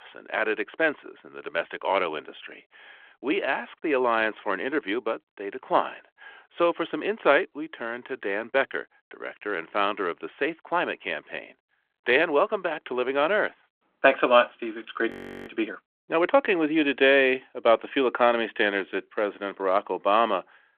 and added expenses in the domestic auto industry. We asked the Alliance for an interview, but they declined. So, for some insight, we turn to Dan Becker, director and founder of the Safe Climate Campaign. Dan, welcome back to Living on Earth. Thanks a lot, Steve. It's great to be here. Now, we're talking with you today about the fuel economy standards that President Barack Obama